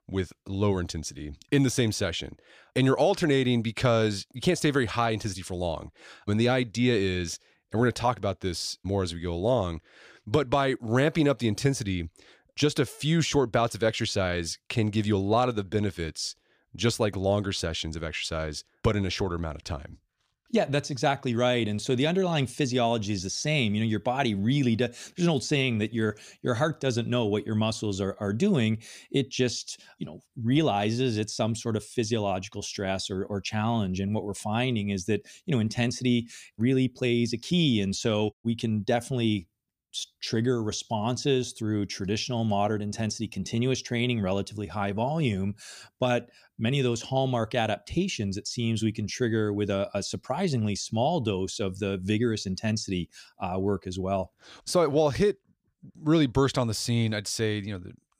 With lower intensity in the same session. And you're alternating because you can't stay very high intensity for long. I mean, the idea is, and we're gonna talk about this more as we go along, but by ramping up the intensity, just a few short bouts of exercise can give you a lot of the benefits, just like longer sessions of exercise, but in a shorter amount of time yeah that's exactly right and so the underlying physiology is the same you know your body really does there's an old saying that your your heart doesn't know what your muscles are are doing it just you know realizes it's some sort of physiological stress or or challenge and what we're finding is that you know intensity really plays a key and so we can definitely Trigger responses through traditional moderate intensity continuous training, relatively high volume. But many of those hallmark adaptations, it seems we can trigger with a a surprisingly small dose of the vigorous intensity uh, work as well. So while Hit really burst on the scene, I'd say, you know, the